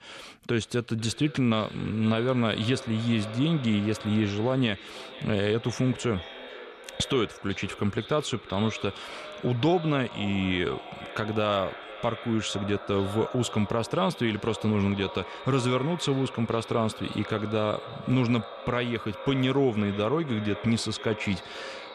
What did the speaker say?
то есть это действительно наверное если есть деньги если есть желание эту функцию стоит включить в комплектацию, потому что удобно, и когда паркуешься где-то в узком пространстве или просто нужно где-то развернуться в узком пространстве, и когда нужно проехать по неровной дороге, где-то не